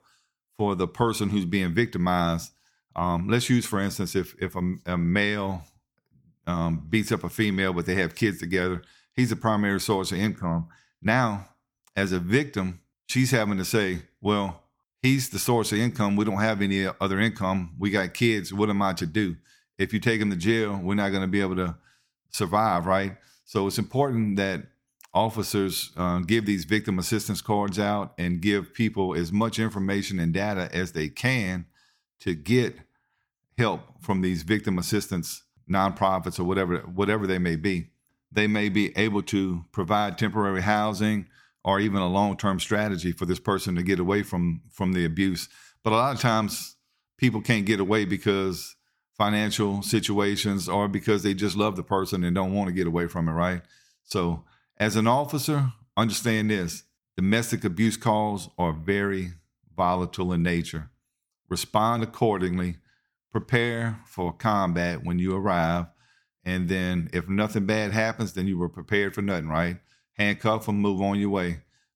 for the person who's being victimized. Um, let's use, for instance, if if a, a male um, beats up a female, but they have kids together. He's the primary source of income. Now, as a victim, she's having to say, "Well, he's the source of income. We don't have any other income. We got kids. What am I to do? If you take him to jail, we're not going to be able to survive, right? So, it's important that officers uh, give these victim assistance cards out and give people as much information and data as they can to get help from these victim assistance nonprofits or whatever whatever they may be. They may be able to provide temporary housing or even a long-term strategy for this person to get away from, from the abuse. But a lot of times people can't get away because financial situations or because they just love the person and don't want to get away from it, right? So as an officer, understand this: domestic abuse calls are very volatile in nature. Respond accordingly. Prepare for combat when you arrive and then if nothing bad happens then you were prepared for nothing right handcuff and move on your way